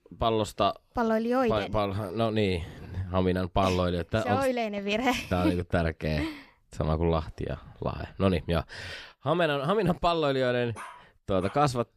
pallosta... Palloilijoiden. oli pa, pa, no niin, Haminan palloilijoiden. Se on yleinen virhe. tää on niinku tärkeä. Sama kuin Lahti ja Lahe. No niin, ja Haminan, Haminan palloilijoiden tuota,